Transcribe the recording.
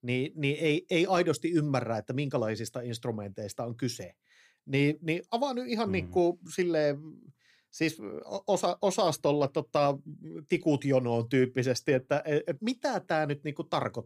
niin, niin ei, ei aidosti ymmärrä, että minkälaisista instrumenteista on kyse. Ni, niin avaa nyt ihan mm-hmm. niin kuin silleen, siis osa, osastolla tota, tikut jonoon tyyppisesti, että, että mitä tämä nyt niin kuin